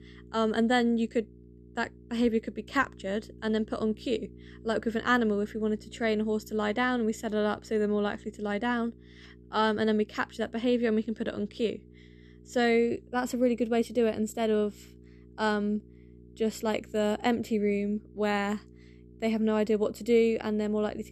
um, and then you could, that behaviour could be captured and then put on cue, like with an animal. If we wanted to train a horse to lie down, and we set it up so they're more likely to lie down, um, and then we capture that behaviour and we can put it on cue. So that's a really good way to do it instead of, um. Just like the empty room where they have no idea what to do and they're more likely to